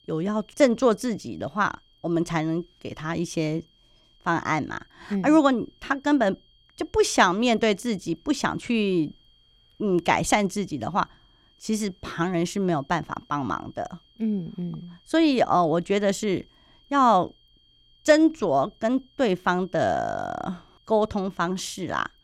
有要振作自己的话，我们才能给他一些方案嘛。嗯、啊，如果他根本就不想面对自己，不想去嗯改善自己的话，其实旁人是没有办法帮忙的。嗯嗯，所以哦，我觉得是要斟酌跟对方的沟通方式啦。嗯